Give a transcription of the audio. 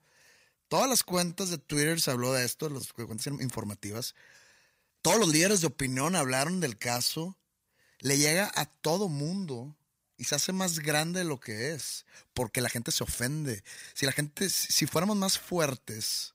Todas las cuentas de Twitter se habló de esto, las cuentas informativas. Todos los líderes de opinión hablaron del caso. Le llega a todo mundo y se hace más grande de lo que es, porque la gente se ofende. Si la gente, si fuéramos más fuertes